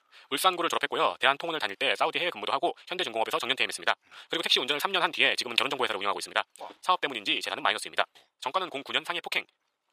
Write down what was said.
울산고를 졸업했고요. 대한 통운을 다닐 때 사우디 해외 근무도 하고 현대중공업에서 정년퇴임했습니다. 그리고 택시 운전을 3년 한 뒤에 지금은 결혼정보회사를 운영하고 있습니다. 사업 때문인지 재산은 마이너스입니다. 정과는 09년 상해 폭행,